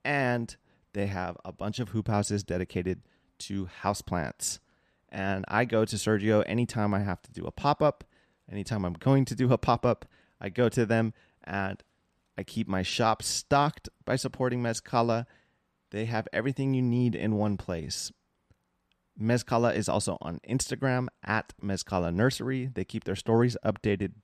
and they have a bunch of hoop houses dedicated to houseplants. And I go to Sergio anytime I have to do a pop-up, anytime I'm going to do a pop-up, I go to them and I keep my shop stocked by supporting Mezcala. They have everything you need in one place. Mezcala is also on Instagram at Mezcala Nursery. They keep their stories updated